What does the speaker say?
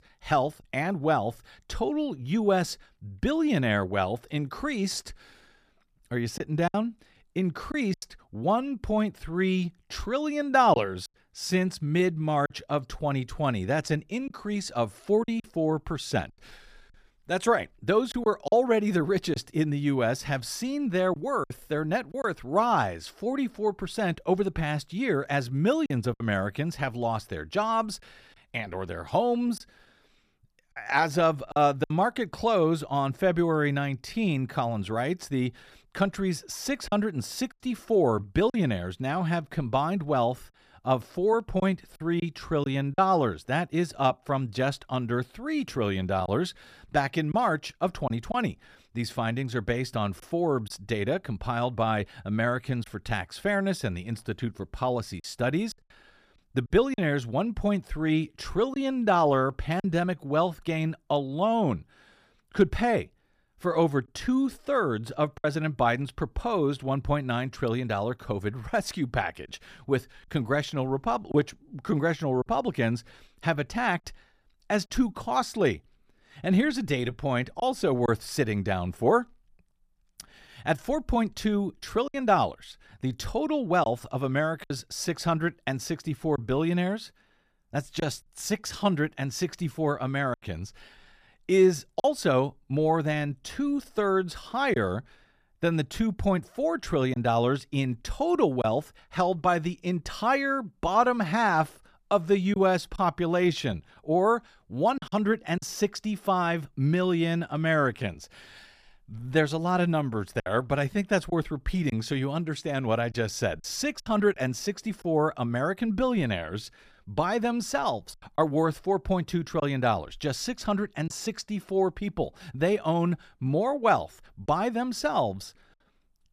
health, and wealth, total US billionaire wealth increased. Are you sitting down? Increased $1.3 trillion since mid March of 2020. That's an increase of 44%. That's right. Those who are already the richest in the U.S. have seen their worth, their net worth, rise 44 percent over the past year as millions of Americans have lost their jobs and or their homes. As of uh, the market close on February 19, Collins writes, the country's six hundred and sixty four billionaires now have combined wealth. Of $4.3 trillion. That is up from just under $3 trillion back in March of 2020. These findings are based on Forbes data compiled by Americans for Tax Fairness and the Institute for Policy Studies. The billionaires' $1.3 trillion pandemic wealth gain alone could pay. For over two thirds of President Biden's proposed $1.9 trillion COVID rescue package, with congressional Repu- which congressional Republicans have attacked as too costly. And here's a data point also worth sitting down for. At $4.2 trillion, the total wealth of America's 664 billionaires, that's just 664 Americans. Is also more than two thirds higher than the $2.4 trillion in total wealth held by the entire bottom half of the US population, or 165 million Americans. There's a lot of numbers there, but I think that's worth repeating so you understand what I just said. 664 American billionaires by themselves are worth $4.2 trillion. Just 664 people. They own more wealth by themselves,